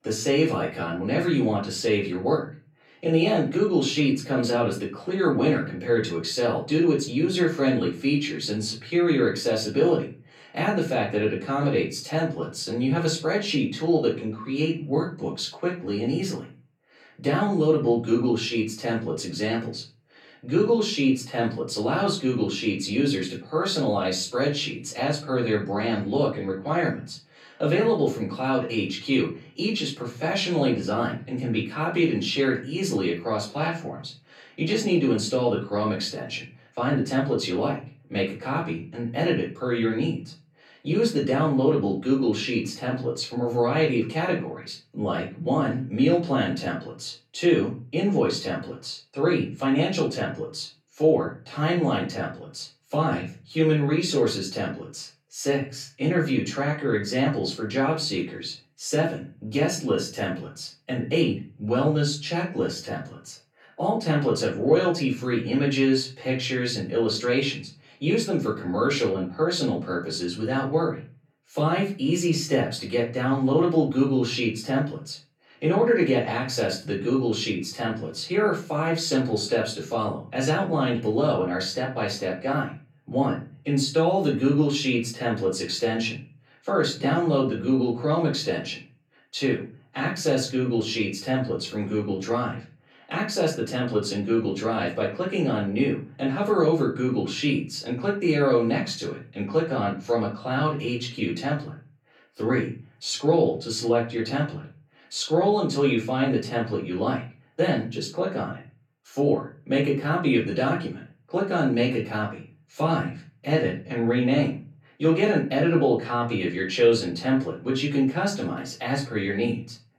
the Save icon whenever you want to save your work. In the end, Google Sheets comes out as the clear winner compared to Excel due to its user friendly features and superior accessibility. Add the fact that it accommodates templates, and you have a spreadsheet tool that can create workbooks quickly and easily. Downloadable Google Sheets templates examples google sheets templates allows google sheets users to personalize spreadsheets as per their brand look and requirements available from cloudhq each is professionally designed and can be copied and shared easily across platforms you just need to install the chrome extension find the templates you like make a copy and edit it per your needs use the downloadable google sheets templates from a variety of categories like one meal plan templates 2. Invoice templates. 3. Financial templates. 4. Timeline templates. 5. Human resources templates. 6. Interview tracker examples for job seekers. 7. Guest list templates. And 8. Wellness checklist templates. All templates have royalty free images, pictures, and illustrations. Use them for commercial and personal purposes without worry. 5. Easy steps to get downloadable Google Sheets templates. In order to get access to the Google Sheets templates, here are five simple steps to follow as outlined below in our step-by-step guide. 1. Install the Google Sheets templates extension. First, download the Google Chrome extension. 2. Access Google Sheets templates from Google Drive. Access the templates in Google Drive by clicking on New and hover over Google Sheets and click the arrow next to it and click on From a Cloud HQ template. 3. Scroll to select your template. Scroll until you find the template you like, then just click on it. 4. Make a copy of the document. Click on Make a Copy. 5. Edit and Rename. You'll get an editable copy of your chosen template, which you can customize as per your needs.